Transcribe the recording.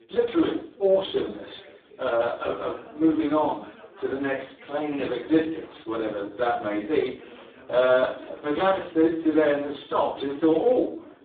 literally awesomeness, uh, of, of moving on to the next plane of existence, whatever that may be. Uh, for Gladys th- to then have stopped and thought, oh,